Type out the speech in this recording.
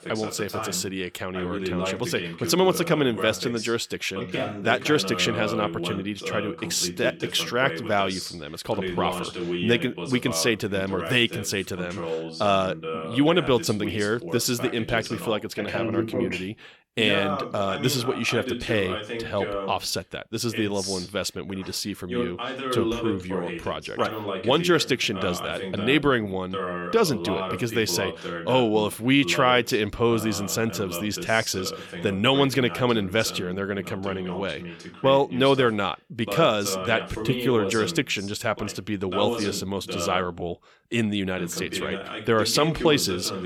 i won't say if it's a city a county or a township let's say when someone wants to come and invest in the jurisdiction that jurisdiction has an opportunity to try to ext- extract value from them it's called a proffer and they can, we can say to them or they can say to them uh, you want to build something here this is the impact we feel like it's going to have in our community and uh, this is what you should have to pay to help offset that this is the level of investment we need to see from you to approve your project right one jurisdiction does that a neighboring one doesn't do it because they say, oh, well, if we try to impose these incentives, these taxes, then no one's going to come and invest here and they're going to come running away well, no, they're not, because that particular jurisdiction just happens to be the wealthiest and most desirable in the united states, right? there are some places